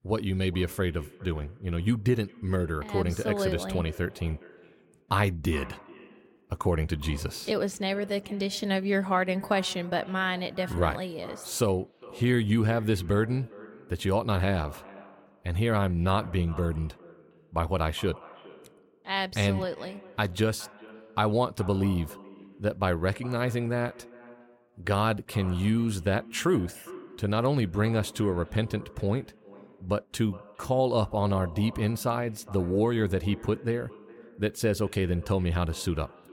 what you may be afraid of doing. You know, you didn't murder according Absolutely. to Exodus 20:13. I did according to Jesus. It was never the condition of your heart in question, but mine it definitely right. is. So, here you have this burden that you ought not have, and here I'm not being burdened by what I should. Absolutely. And I just I want to believe that by recognizing that God can use that truth to not only bring us to a repentant point, but to call up on our deep insides the warrior that He put there, that says, "Okay, then tell me how to suit up."